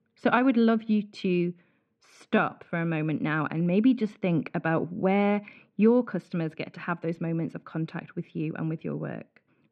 So I would love you to stop for a moment now and maybe just think about where your customers get to have those moments of contact with you and with your work.